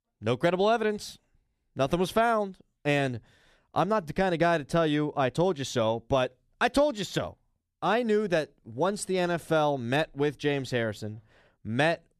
no credible evidence. Nothing was found. And I'm not the kind of guy to tell you I told you so, but I told you so. I knew that once the NFL met with James Harrison, met